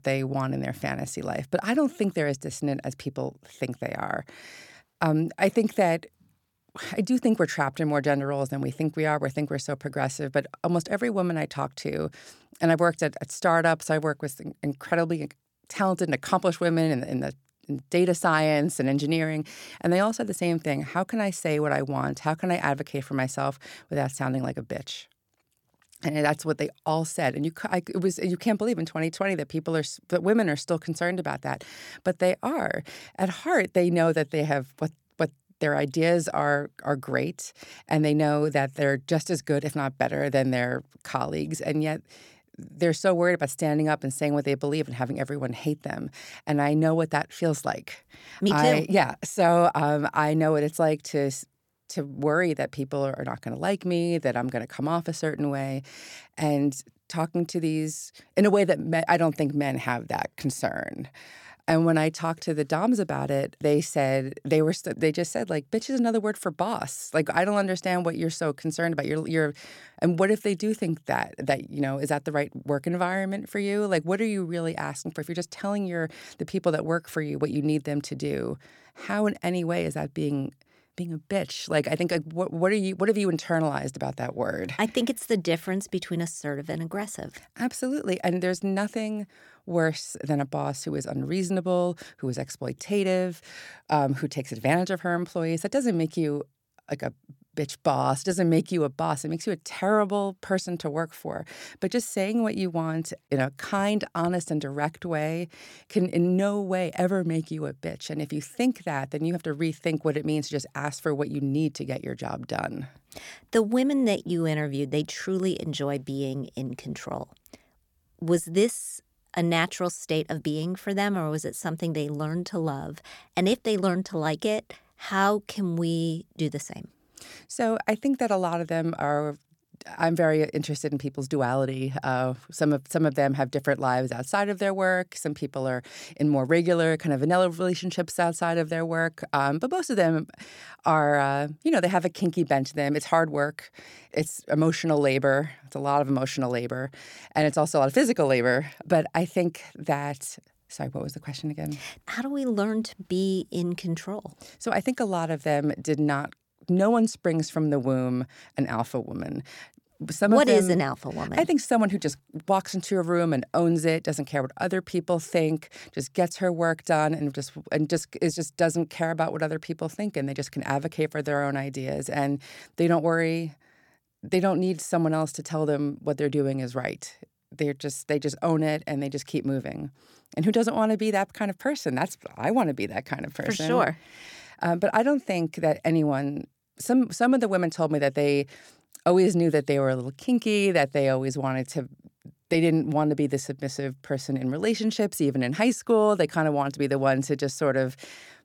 they want in their fantasy life, but I don't think they're as dissonant as people think they are. Um, I think that I do think we're trapped in more gender roles than we think we are. We think we're so progressive, but almost every woman I talk to, and I've worked at, at startups, I work with incredibly talented and accomplished women in, in the in data science and engineering, and they all said the same thing: How can I say what I want? How can I advocate for myself without sounding like a bitch? And that's what they all said. And you, I, it was you can't believe in twenty twenty that people are that women are still concerned about that, but they are. At heart, they know that they have what their ideas are are great, and they know that they're just as good, if not better, than their colleagues. And yet, they're so worried about standing up and saying what they believe and having everyone hate them. And I know what that feels like. Me too. I, yeah. So um, I know what it's like to. To worry that people are not going to like me, that I'm going to come off a certain way, and talking to these in a way that me, I don't think men have that concern. And when I talked to the Doms about it, they said they were they just said like "bitch" is another word for boss. Like I don't understand what you're so concerned about. You're, you're, and what if they do think that that you know is that the right work environment for you? Like what are you really asking for if you're just telling your the people that work for you what you need them to do? How in any way is that being being a bitch, like I think, like, what, what are you? What have you internalized about that word? I think it's the difference between assertive and aggressive. Absolutely, and there's nothing worse than a boss who is unreasonable, who is exploitative, um, who takes advantage of her employees. That doesn't make you like a bitch boss it doesn't make you a boss it makes you a terrible person to work for but just saying what you want in a kind honest and direct way can in no way ever make you a bitch and if you think that then you have to rethink what it means to just ask for what you need to get your job done the women that you interviewed they truly enjoy being in control was this a natural state of being for them or was it something they learned to love and if they learned to like it how can we do the same? So I think that a lot of them are. I'm very interested in people's duality. Uh, some of some of them have different lives outside of their work. Some people are in more regular kind of vanilla relationships outside of their work. Um, but most of them are, uh, you know, they have a kinky bent to them. It's hard work. It's emotional labor. It's a lot of emotional labor, and it's also a lot of physical labor. But I think that. Sorry, what was the question again? How do we learn to be in control? So I think a lot of them did not no one springs from the womb an alpha woman. Some of what them, is an alpha woman? I think someone who just walks into a room and owns it, doesn't care what other people think, just gets her work done and just and just is just doesn't care about what other people think and they just can advocate for their own ideas and they don't worry, they don't need someone else to tell them what they're doing is right. They're just they just own it and they just keep moving. And who doesn't want to be that kind of person? That's I want to be that kind of person, for sure. Um, but I don't think that anyone. Some some of the women told me that they always knew that they were a little kinky. That they always wanted to. They didn't want to be the submissive person in relationships, even in high school. They kind of wanted to be the ones to just sort of